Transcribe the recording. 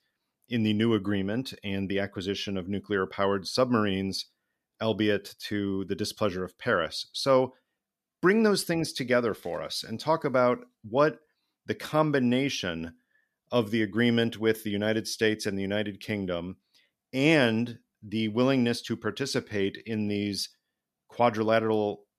in the new agreement and the acquisition of nuclear powered submarines, albeit to the displeasure of Paris. So bring those things together for us and talk about what the combination of the agreement with the United States and the United Kingdom and the willingness to participate in these quadrilateral